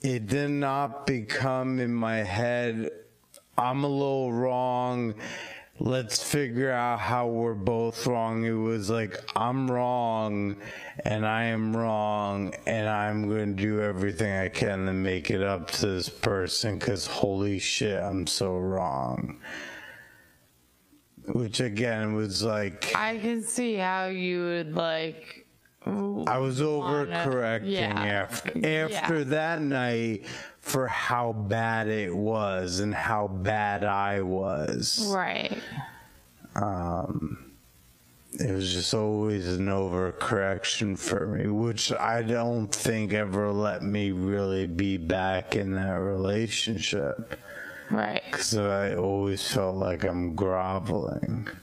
it did not become in my head. I'm a little wrong. Let's figure out how we're both wrong. It was like I'm wrong, and I am wrong, and I'm going to do everything I can to make it up to this person because holy shit, I'm so wrong. Which again was like—I can see how you would like—I was overcorrecting yeah, after, yeah. after that night for how bad it was and how bad I was, right? Um it was just always an overcorrection for me which i don't think ever let me really be back in that relationship right because i always felt like i'm groveling